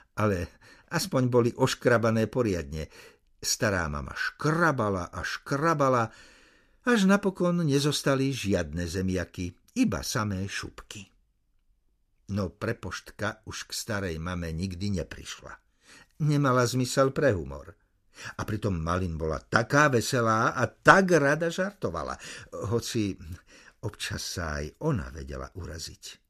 ale aspoň boli oškrabané poriadne, Stará mama škrabala a škrabala, až napokon nezostali žiadne zemiaky, iba samé šupky. No prepoštka už k starej mame nikdy neprišla. Nemala zmysel pre humor. A pritom Malin bola taká veselá a tak rada žartovala, hoci občas sa aj ona vedela uraziť.